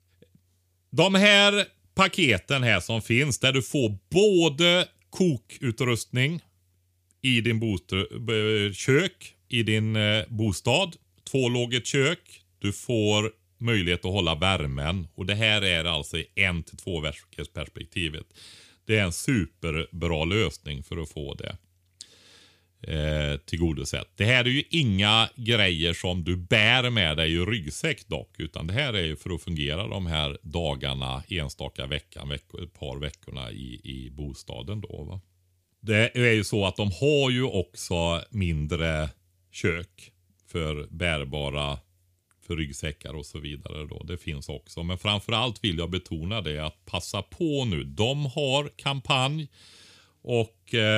De här paketen här som finns. Där du får både kokutrustning i din bostru- kök, I din bostad. Tvåloget kök. Du får Möjlighet att hålla värmen. Och det här är alltså i en till två perspektivet. Det är en superbra lösning för att få det eh, Till tillgodosett. Det här är ju inga grejer som du bär med dig i ryggsäck dock, utan det här är ju för att fungera de här dagarna, enstaka veckan, vecko, ett par veckorna i, i bostaden då. Va? Det är ju så att de har ju också mindre kök för bärbara för ryggsäckar och så vidare då. Det finns också. Men framför allt vill jag betona det att passa på nu. De har kampanj och